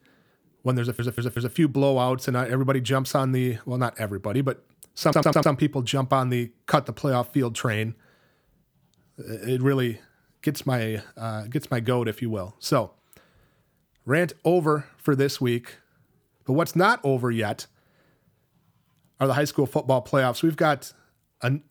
when there's a few blowouts and I, everybody jumps on the well not everybody, but some people jump on the cut the playoff field train, it really gets my uh, gets my goat if you will. So rant over for this week. But what's not over yet are the high school football playoffs. We've got